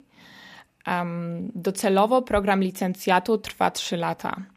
Um, docelowo program licencjatu trwa 3 lata.